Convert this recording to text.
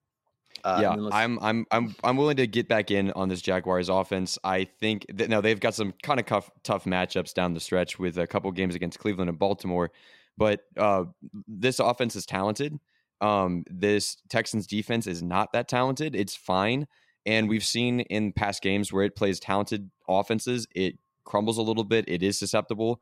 uh, yeah, I'm I'm I'm I'm willing to get back in on this Jaguars' offense. I think that now they've got some kind of tough tough matchups down the stretch with a couple of games against Cleveland and Baltimore, but uh, this offense is talented. Um, This Texans' defense is not that talented; it's fine, and we've seen in past games where it plays talented offenses, it crumbles a little bit. It is susceptible.